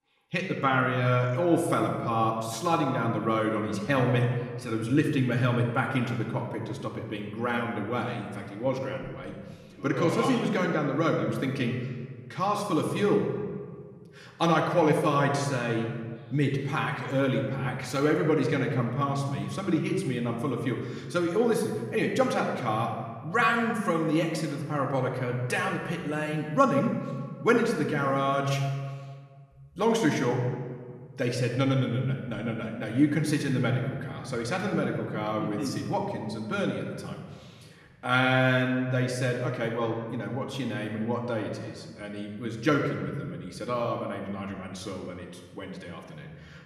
Hit the barrier, it all fell apart, sliding down the road on his helmet. He said I was lifting my helmet back into the cockpit to stop it being ground away. In fact, it was ground away. But of course, Aww. as he was going down the road, he was thinking, car's full of fuel. And I qualified, say, Mid pack, early pack. So everybody's gonna come past me. If somebody hits me and I'm full of fuel. So all this is anyway, jumped out of the car, ran from the exit of the parabolica, down the pit lane, running, went into the garage. Long story short, they said, No, no, no, no, no, no, no, no, no, you can sit in the medical car. So he sat in the medical car mm-hmm. with Sid Watkins and Bernie at the time and they said, okay, well, you know, what's your name and what day it is? And he was joking with them, and he said, oh, my name's Nigel Mansell, and it's Wednesday afternoon.